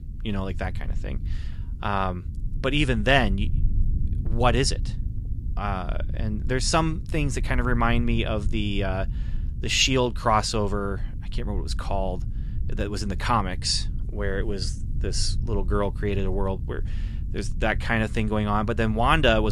you know, like that kind of thing. Um, but even then, what is it? Uh, and there's some things that kind of remind me of the uh, the Shield crossover. I can't remember what it was called that was in the comics where it was this little girl created a world where there's that kind of thing going on. But then Wanda